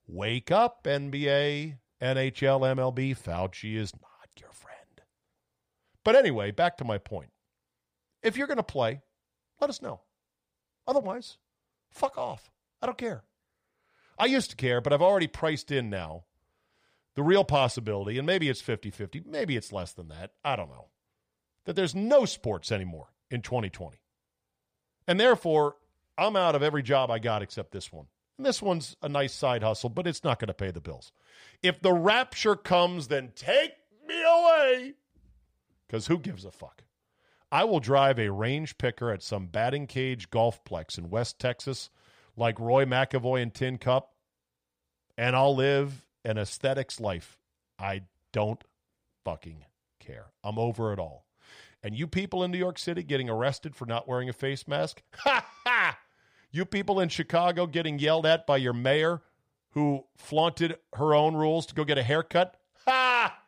Wake up, NBA, NHL, MLB. Fauci is not your friend. But anyway, back to my point. If you're going to play, let us know. Otherwise, fuck off. I don't care. I used to care, but I've already priced in now the real possibility, and maybe it's 50 50. Maybe it's less than that. I don't know. That there's no sports anymore in 2020. And therefore, I'm out of every job I got except this one. And this one's a nice side hustle, but it's not going to pay the bills. If the rapture comes, then take me away. Because who gives a fuck? I will drive a range picker at some batting cage golfplex in West Texas, like Roy McAvoy and Tin Cup, and I'll live an aesthetics life. I don't fucking care. I'm over it all. And you people in New York City getting arrested for not wearing a face mask? Ha ha! You people in Chicago getting yelled at by your mayor who flaunted her own rules to go get a haircut? Ha!